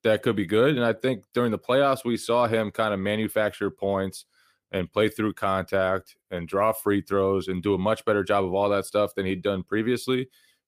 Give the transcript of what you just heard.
that could be good and i think during the playoffs we saw him kind of manufacture points and play through contact and draw free throws and do a much better job of all that stuff than he'd done previously